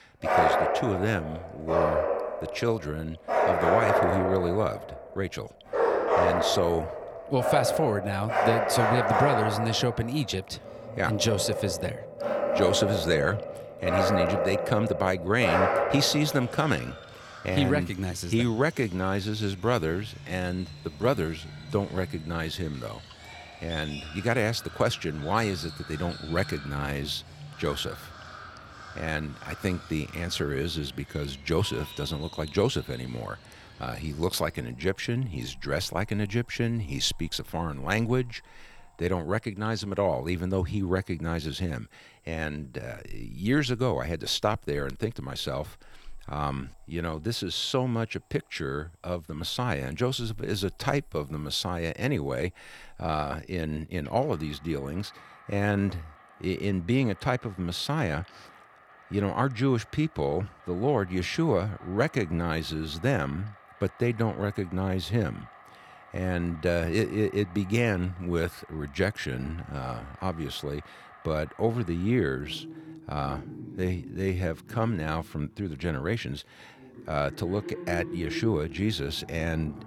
because the two of them were the children of the wife who he really loved, Rachel. And so. Well, fast forward now. The, so we have the brothers and they show up in Egypt yeah. and Joseph is there. Joseph is there, and he's in Egypt. They come to buy grain. He sees them coming, and he recognizes. Them. He recognizes his brothers, and the brothers don't recognize him though. And you got to ask the question: Why is it that they don't recognize Joseph? And I think the answer is: is because Joseph doesn't look like Joseph anymore. Uh, he looks like an Egyptian. He's dressed like an Egyptian. He speaks a foreign language. They don't recognize him at all, even though he recognizes him. And uh, years ago, I had to stop there and think to myself, um, you know, this is so much a picture of the Messiah. And Joseph is a type of the Messiah anyway, uh, in, in all of these dealings. And in being a type of Messiah, you know, our Jewish people, the Lord, Yeshua, recognizes them, but they don't recognize him. And uh, it, it began with rejection, uh, obviously, but over the years, uh, they, they have come now from through the generations uh, to look at Yeshua, Jesus, and